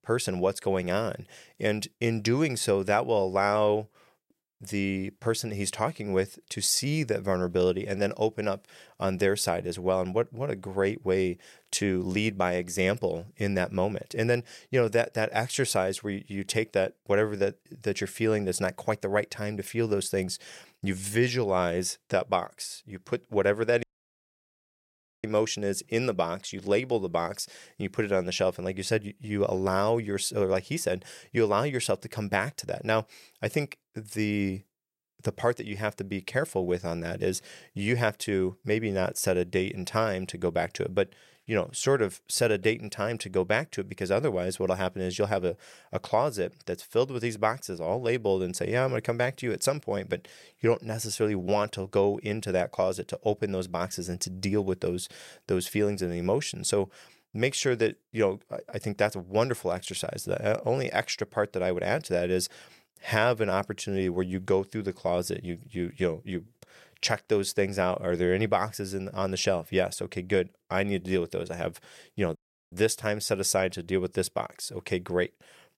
person what's going on and in doing so that will allow the person that he's talking with to see that vulnerability and then open up on their side as well. And what what a great way to lead by example in that moment. And then you know that that exercise where you take that whatever that that you're feeling that's not quite the right time to feel those things, you visualize that box. You put whatever that emotion is in the box. You label the box. And you put it on the shelf. And like you said, you, you allow yourself. Like he said, you allow yourself to come back to that. Now, I think the. The part that you have to be careful with on that is you have to maybe not set a date and time to go back to it, but you know sort of set a date and time to go back to it. Because otherwise, what'll happen is you'll have a, a closet that's filled with these boxes, all labeled, and say, "Yeah, I'm gonna come back to you at some point." But you don't necessarily want to go into that closet to open those boxes and to deal with those those feelings and the emotions. So make sure that you know. I think that's a wonderful exercise. The only extra part that I would add to that is have an opportunity where you go through the closet you you you know you check those things out are there any boxes in on the shelf yes okay good I need to deal with those I have you know this time set aside to deal with this box okay great